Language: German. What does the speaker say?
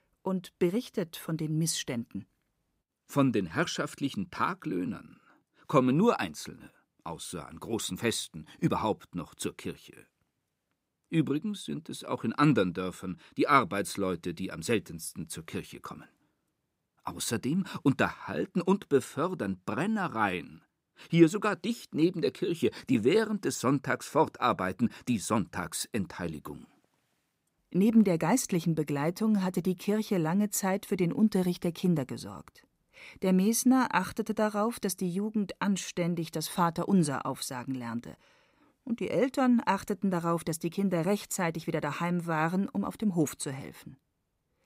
und berichtet von den Missständen. Von den herrschaftlichen Taglöhnern kommen nur Einzelne, außer an großen Festen, überhaupt noch zur Kirche. Übrigens sind es auch in anderen Dörfern die Arbeitsleute, die am seltensten zur Kirche kommen. Außerdem unterhalten und befördern Brennereien. Hier sogar dicht neben der Kirche, die während des Sonntags fortarbeiten, die Sonntagsenteiligung. Neben der geistlichen Begleitung hatte die Kirche lange Zeit für den Unterricht der Kinder gesorgt. Der Mesner achtete darauf, dass die Jugend anständig das Vaterunser aufsagen lernte. Und die Eltern achteten darauf, dass die Kinder rechtzeitig wieder daheim waren, um auf dem Hof zu helfen.